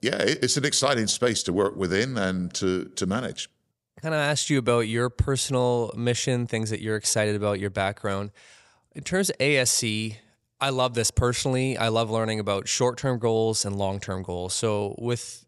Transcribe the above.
yeah it's an exciting space to work within and to, to manage I kind of asked you about your personal mission things that you're excited about your background in terms of asc I love this personally. I love learning about short-term goals and long-term goals. So,